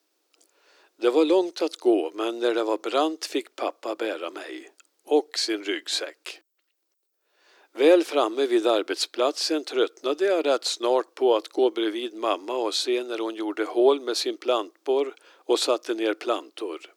Det var långt att gå, men när det var brant fick pappa bära mig och sin ryggsäck. Väl framme vid arbetsplatsen tröttnade jag rätt snart på att gå bredvid mamma och se när hon gjorde hål med sin plantborr och satte ner plantor.